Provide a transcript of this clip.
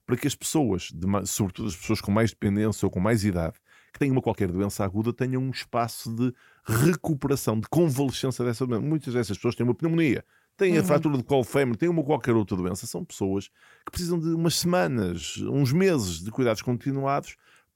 para que as pessoas, sobretudo as pessoas com mais dependência ou com mais idade, que têm uma qualquer doença aguda, tenham um espaço de recuperação, de convalescença dessa doença. Muitas dessas pessoas têm uma pneumonia, têm a uhum. fratura do colofémio, têm uma qualquer outra doença. São pessoas que precisam de umas semanas, uns meses de cuidados continuados.